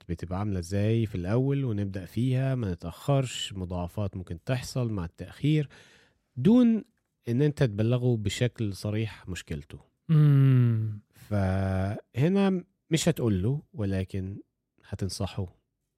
بتبقى عامله ازاي في الاول ونبدا فيها ما نتاخرش مضاعفات ممكن تحصل مع التاخير دون ان انت تبلغه بشكل صريح مشكلته. فهنا مش هتقول له ولكن هتنصحه